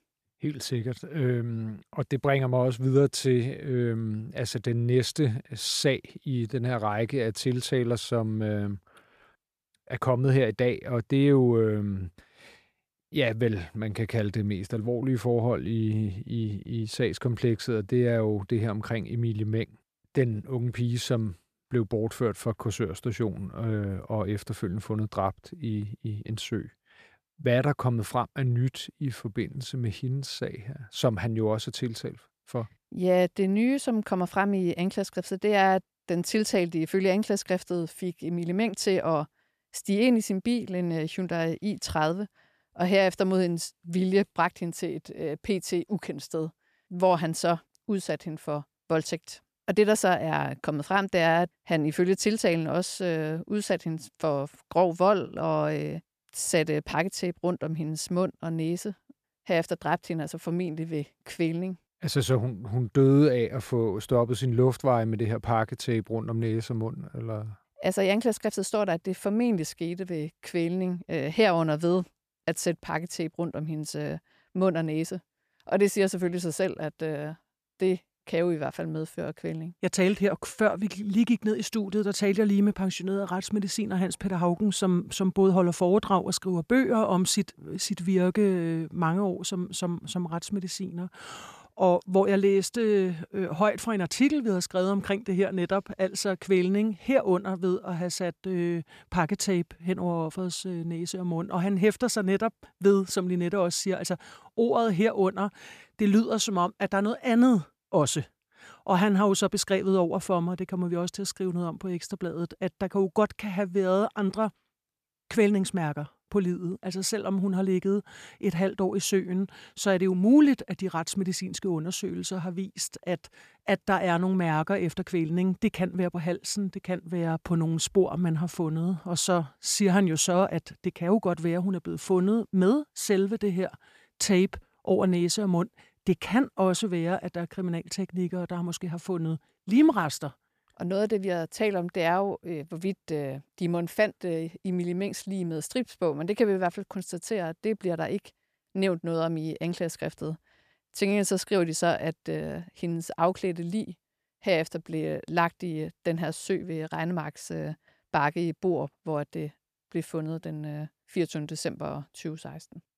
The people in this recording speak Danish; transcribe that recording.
Helt sikkert. Øh, og det bringer mig også videre til øh, altså den næste sag i den her række af tiltaler, som øh, er kommet her i dag. Og det er jo... Øh, Ja, vel, man kan kalde det mest alvorlige forhold i, i, i sagskomplekset, og det er jo det her omkring Emilie Mæng, den unge pige, som blev bortført fra Korsørstationen øh, og efterfølgende fundet dræbt i, i en sø. Hvad er der kommet frem af nyt i forbindelse med hendes sag her, som han jo også er tiltalt for? Ja, det nye, som kommer frem i anklageskriftet, det er, at den tiltalte de i følge anklageskriftet fik Emilie Mæng til at stige ind i sin bil, en Hyundai i30, og herefter mod hendes vilje bragte hende til et øh, PT-ukendt sted, hvor han så udsat hende for voldtægt. Og det, der så er kommet frem, det er, at han ifølge tiltalen også øh, udsat hende for grov vold og øh, satte pakketab rundt om hendes mund og næse. Herefter dræbte hende altså formentlig ved kvælning. Altså så hun, hun døde af at få stoppet sin luftvej med det her pakketab rundt om næse og mund? Eller? Altså i anklageskriftet står der, at det formentlig skete ved kvælning øh, herunder ved at sætte pakketab rundt om hendes øh, mund og næse. Og det siger selvfølgelig sig selv, at øh, det kan jo i hvert fald medføre kvælning. Jeg talte her, og før vi lige gik ned i studiet, der talte jeg lige med pensioneret retsmediciner Hans Peter Haugen, som, som både holder foredrag og skriver bøger om sit, sit virke mange år som, som, som retsmediciner og hvor jeg læste øh, øh, højt fra en artikel vi havde skrevet omkring det her netop altså kvælning herunder ved at have sat øh, pakketape hen over offerets øh, næse og mund og han hæfter sig netop ved som Linette også siger altså ordet herunder det lyder som om at der er noget andet også og han har jo så beskrevet over for mig og det kommer vi også til at skrive noget om på ekstrabladet at der kan godt kan have været andre kvælningsmærker på livet. Altså selvom hun har ligget et halvt år i søen, så er det umuligt, at de retsmedicinske undersøgelser har vist, at, at der er nogle mærker efter kvælning. Det kan være på halsen, det kan være på nogle spor, man har fundet. Og så siger han jo så, at det kan jo godt være, at hun er blevet fundet med selve det her tape over næse og mund. Det kan også være, at der er kriminalteknikere, der måske har fundet limrester og noget af det, vi har talt om, det er jo, øh, hvorvidt øh, de måtte fandt øh, i Mengs lige med stripsbog, men det kan vi i hvert fald konstatere, at det bliver der ikke nævnt noget om i anklageskriftet. Til så skriver de så, at øh, hendes afklædte lig herefter blev lagt i den her sø ved Regnemarks øh, bakke i Bor, hvor det blev fundet den 24. december 2016.